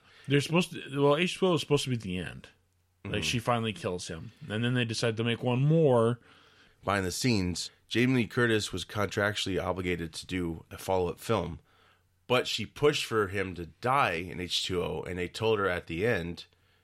They're supposed to. Well, H2O is supposed to be the end. Mm -hmm. Like, she finally kills him. And then they decide to make one more. Behind the scenes, Jamie Lee Curtis was contractually obligated to do a follow up film. But she pushed for him to die in H2O. And they told her at the end,